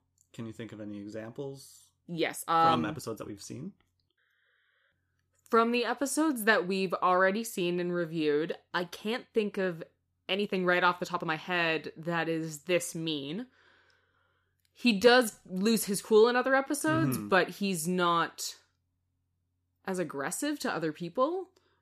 Can you think of any examples? Yes, um, from episodes that we've seen. From the episodes that we've already seen and reviewed, I can't think of anything right off the top of my head that is this mean he does lose his cool in other episodes mm-hmm. but he's not as aggressive to other people